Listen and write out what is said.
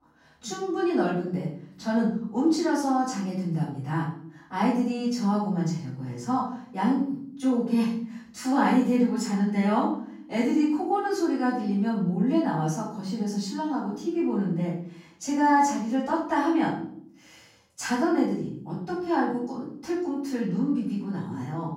충분히 넓은데 저는 움츠려서 자게 된답니다. 아이들이 저하고만 자려고 해서 양쪽에 두 아이 데리고 자는데요. 애들이 코 고는 소리가 들리면 몰래 나와서 거실에서 신랑하고 TV 보는데 제가 자리를 떴다 하면 자던 애들이 어떻게 알고 꿈틀꿈틀 눈 비비고 나와요.